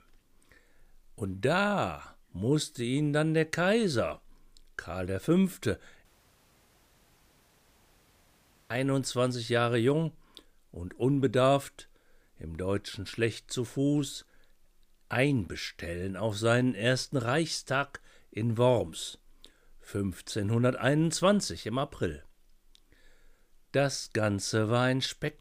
Und da mußte ihn dann der Kaiser, Karl V., 21 Jahre jung und unbedarft, im Deutschen schlecht zu Fuß, einbestellen auf seinen ersten Reichstag in Worms, 1521 im April. Das Ganze war ein